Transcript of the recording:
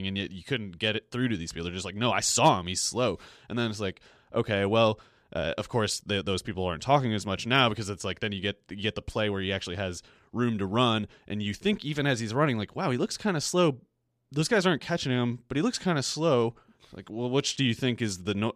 And yet you couldn't get it through to these people. They're just like, no, I saw him, he's slow. And then it's like, okay, well, uh, of course the, those people aren't talking as much now because it's like then you get you get the play where he actually has room to run, and you think even as he's running, like wow, he looks kind of slow. Those guys aren't catching him, but he looks kind of slow. Like, well, which do you think is